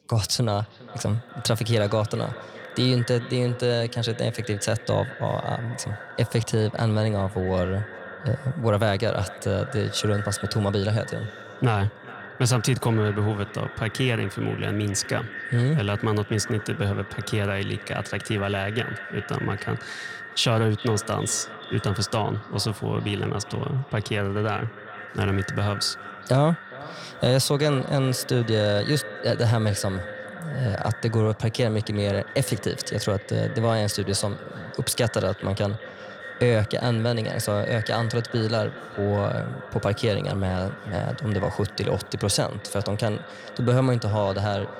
gatorna, liksom, trafikera gatorna, det är ju inte, det är inte kanske ett effektivt sätt av, av liksom, effektiv användning av vår, våra vägar att det kör runt med tomma bilar hela tiden. Nej, men samtidigt kommer behovet av parkering förmodligen minska. Mm. Eller att man åtminstone inte behöver parkera i lika attraktiva lägen utan man kan köra ut någonstans utanför stan och så får bilarna stå parkerade där när de inte behövs. Ja. Jag såg en, en studie just det här med liksom, att det går att parkera mycket mer effektivt. Jag tror att Det var en studie som uppskattade att man kan öka användningen, alltså öka antalet bilar på, på parkeringar med, med om det var 70 eller 80 procent. För att de kan, då behöver man inte ha det här